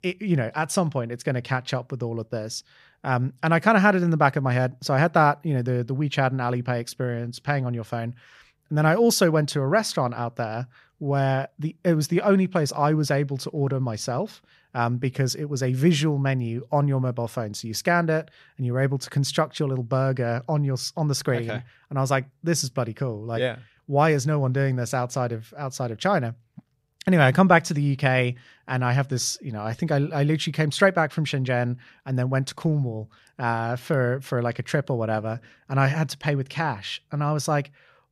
It, you know, at some point it's going to catch up with all of this. Um, And I kind of had it in the back of my head. So I had that, you know, the the WeChat and Alipay experience, paying on your phone. And then I also went to a restaurant out there where the it was the only place I was able to order myself. Um, because it was a visual menu on your mobile phone so you scanned it and you were able to construct your little burger on your on the screen okay. and i was like this is bloody cool like yeah. why is no one doing this outside of outside of china anyway i come back to the uk and i have this you know i think i, I literally came straight back from shenzhen and then went to cornwall uh, for for like a trip or whatever and i had to pay with cash and i was like